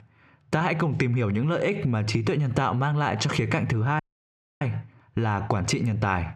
Ta hãy cùng tìm hiểu những lợi ích mà trí tuệ nhân tạo mang lại cho khía cạnh thứ hai là quản trị nhân tài.